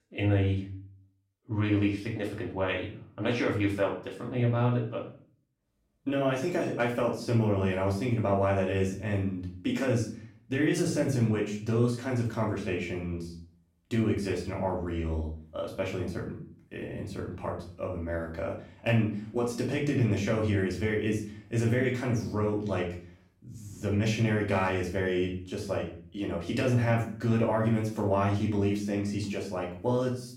in a really significant way. I'm not sure if you felt differently about it, but no, I think I, I felt similarly, and I was thinking about why that is, and because there is a sense in which those kinds of conversations do exist and are real, uh, especially in certain in certain parts of America. And what's depicted in the show here is very is is a very kind of rote like the missionary guy is very just like, you know, he doesn't have good arguments for why he believes things. He's just like, well, it's